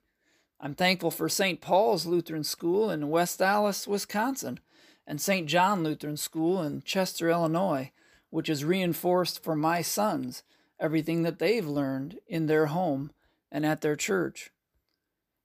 I'm thankful for St. Paul's Lutheran School in West Allis, Wisconsin, and St. John Lutheran School in Chester, Illinois, which has reinforced for my sons everything that they've learned in their home and at their church.